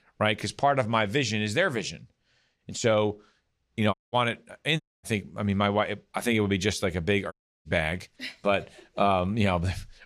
right? Because part of my vision is their vision, and so you know want it in I think I mean my wife. I think it would be just like a big Hermes bag, but um you know